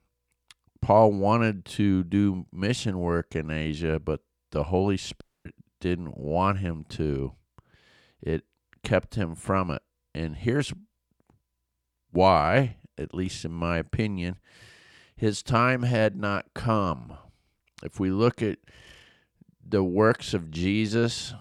Paul wanted to do mission work in Asia, but the Holy Spirit didn't want him to. It kept him from it. And here's why, at least in my opinion, his time had not come. If we look at the works of Jesus